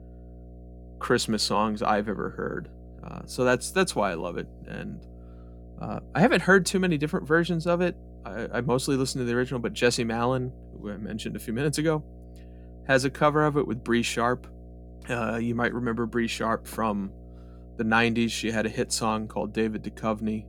Christmas songs I've ever heard. Uh, so that's that's why I love it. And uh, I haven't heard too many different versions of it. I, I mostly listen to the original, but Jesse Mallon, who I mentioned a few minutes ago, has a cover of it with Bree Sharp. Uh, you might remember Bree Sharp from the 90s. She had a hit song called David Duchovny,